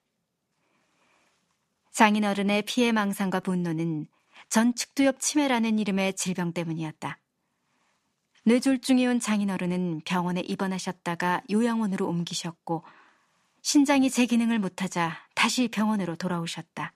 장인 어른의 피해 망상과 분노는 전 측두엽 치매라는 이름의 질병 때문이었다. 뇌졸중이 온 장인 어른은 병원에 입원하셨다가 요양원으로 옮기셨고 신장이 재기능을 못하자 다시 병원으로 돌아오셨다.